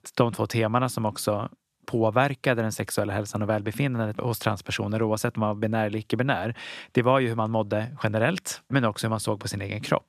de två temana som också påverkade den sexuella hälsan och välbefinnandet hos transpersoner oavsett om man var binär eller icke-binär. Det var ju hur man mådde generellt men också hur man såg på sin egen